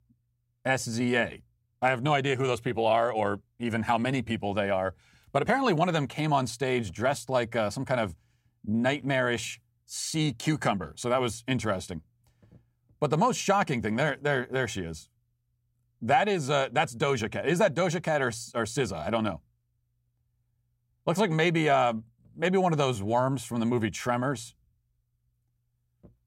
S-Z-A. I have no idea who those people are or even how many people they are, but apparently one of them came on stage dressed like uh, some kind of nightmarish sea cucumber, so that was interesting. But the most shocking thing there, there, there she is. That is, uh, that's Doja Cat. Is that Doja Cat or or SZA? I don't know. Looks like maybe uh, maybe one of those worms from the movie Tremors.